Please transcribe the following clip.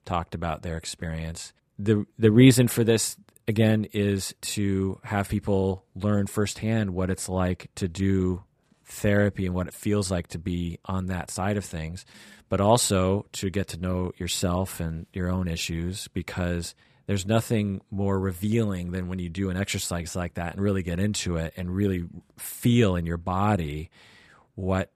talked about their experience. The the reason for this again is to have people learn firsthand what it's like to do therapy and what it feels like to be on that side of things but also to get to know yourself and your own issues because there's nothing more revealing than when you do an exercise like that and really get into it and really feel in your body what